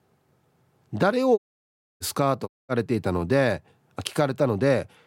「誰を覚ですか?とかれていたので」と聞かれたので